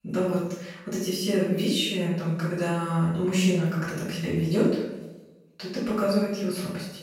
Да, вот. вот эти все вещи, там, когда мужчина как-то так себя ведет, то это показывает его